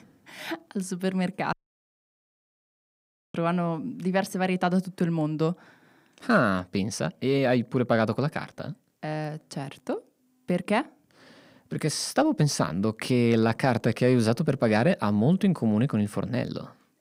al supermercato, centro. Hanno diverse varietà da tutto il mondo. Ah, pensa, e hai pure pagato con la carta? Eh, certo, perché? Perché stavo pensando che la carta che hai usato per pagare ha molto in comune con il fornello.